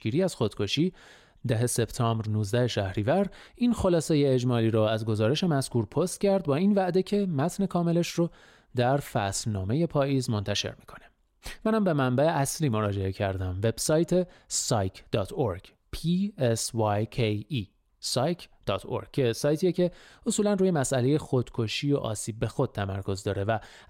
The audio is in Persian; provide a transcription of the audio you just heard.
از خودکشی 10 سپتامبر 19 شهریور این خلاصه ای اجمالی را از گزارش مذکور پست کرد با این وعده که متن کاملش رو در فصل نامه پاییز منتشر میکنه منم به منبع اصلی مراجعه کردم وبسایت psych.org p s y که سایتیه که اصولا روی مسئله خودکشی و آسیب به خود تمرکز داره و